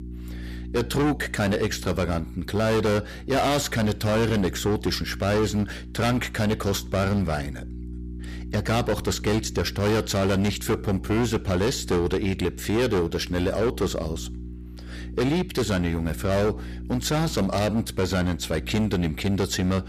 Er trug keine extravaganten Kleider, er aß keine teuren, exotischen Speisen, trank keine kostbaren Weine. Er gab auch das Geld der Steuerzahler nicht für pompöse Paläste oder edle Pferde oder schnelle Autos aus. Er liebte seine junge Frau und saß am Abend bei seinen zwei Kindern im Kinderzimmer